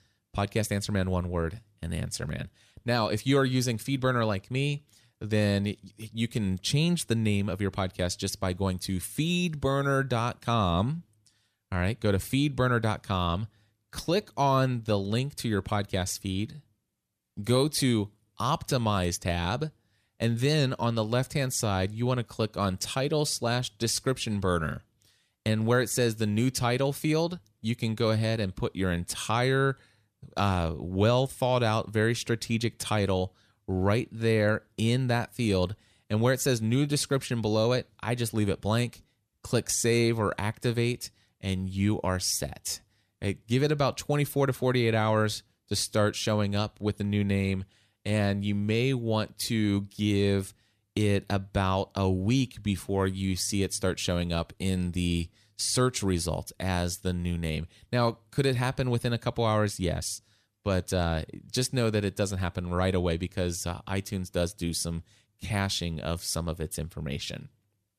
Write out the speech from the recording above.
Podcast Answer Man, one word. An answer man now if you are using feedburner like me then you can change the name of your podcast just by going to feedburner.com all right go to feedburner.com click on the link to your podcast feed go to optimize tab and then on the left hand side you want to click on title slash description burner and where it says the new title field you can go ahead and put your entire uh, well thought out, very strategic title right there in that field, and where it says new description below it, I just leave it blank, click save or activate, and you are set. Right? Give it about 24 to 48 hours to start showing up with a new name, and you may want to give it about a week before you see it start showing up in the search results as the new name now could it happen within a couple hours yes but uh, just know that it doesn't happen right away because uh, itunes does do some caching of some of its information